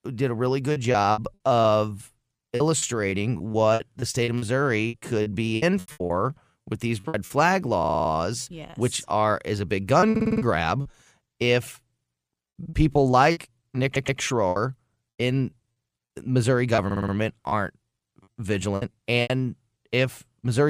did a really good job of illustrating what the state of Missouri could be in for with these red flag laws, yes. which are is a big gun grab. If people like Nick Schroer in Missouri government aren't Vigilant, and if